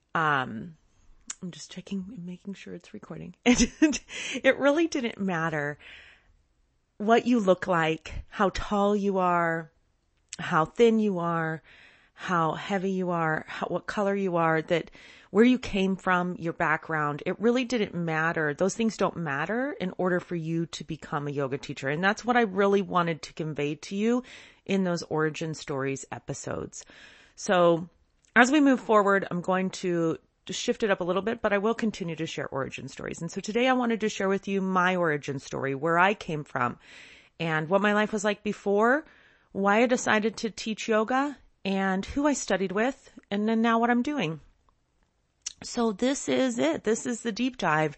um, I'm just checking, making sure it's recording. It, it really didn't matter what you look like, how tall you are, how thin you are, how heavy you are, how, what color you are, that where you came from, your background. It really didn't matter. Those things don't matter in order for you to become a yoga teacher. And that's what I really wanted to convey to you. In those origin stories episodes. So, as we move forward, I'm going to shift it up a little bit, but I will continue to share origin stories. And so, today I wanted to share with you my origin story, where I came from, and what my life was like before, why I decided to teach yoga, and who I studied with, and then now what I'm doing. So, this is it. This is the deep dive